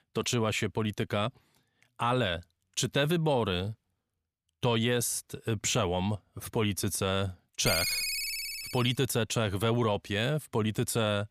toczyła się polityka, ale czy te wybory to jest przełom w polityce Czech, w polityce Czech w Europie, w polityce.